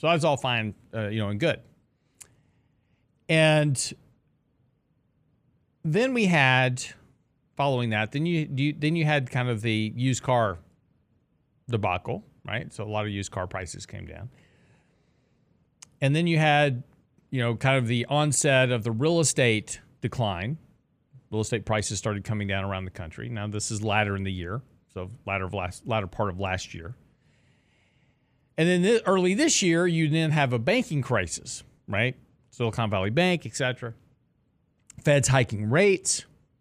So that was all fine, uh, you know, and good. And then we had, following that, then you, then you had kind of the used car debacle right so a lot of used car prices came down and then you had you know kind of the onset of the real estate decline real estate prices started coming down around the country now this is latter in the year so latter, of last, latter part of last year and then this, early this year you then have a banking crisis right silicon valley bank et cetera fed's hiking rates